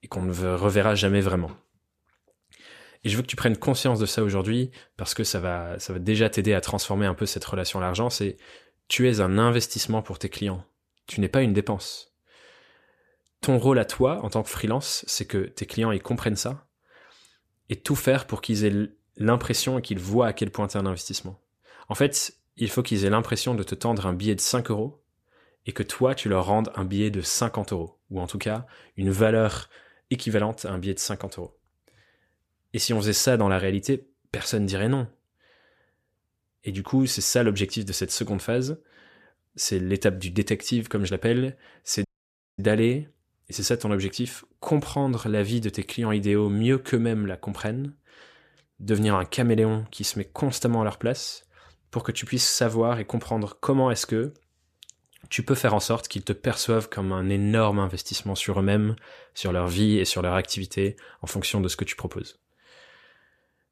et qu'on ne reverra jamais vraiment. Et je veux que tu prennes conscience de ça aujourd'hui parce que ça va, ça va déjà t'aider à transformer un peu cette relation à l'argent, c'est tu es un investissement pour tes clients. Tu n'es pas une dépense. Ton rôle à toi, en tant que freelance, c'est que tes clients, ils comprennent ça et tout faire pour qu'ils aient l'impression et qu'ils voient à quel point tu un investissement. En fait, il faut qu'ils aient l'impression de te tendre un billet de 5 euros et que toi, tu leur rendes un billet de 50 euros, ou en tout cas une valeur équivalente à un billet de 50 euros. Et si on faisait ça dans la réalité, personne dirait non. Et du coup, c'est ça l'objectif de cette seconde phase. C'est l'étape du détective, comme je l'appelle. C'est d'aller, et c'est ça ton objectif, comprendre la vie de tes clients idéaux mieux qu'eux-mêmes la comprennent, devenir un caméléon qui se met constamment à leur place pour que tu puisses savoir et comprendre comment est-ce que tu peux faire en sorte qu'ils te perçoivent comme un énorme investissement sur eux-mêmes, sur leur vie et sur leur activité en fonction de ce que tu proposes.